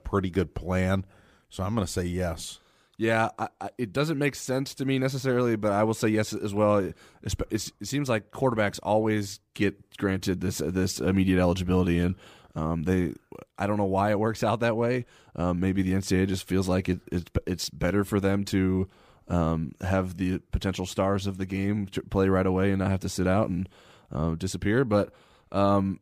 pretty good plan, so I'm going to say yes. Yeah, I, I, it doesn't make sense to me necessarily, but I will say yes as well. It, it, it seems like quarterbacks always get granted this this immediate eligibility, and um, they I don't know why it works out that way. Um, maybe the NCAA just feels like it, it it's better for them to um, have the potential stars of the game to play right away and not have to sit out and uh, disappear, but. Um,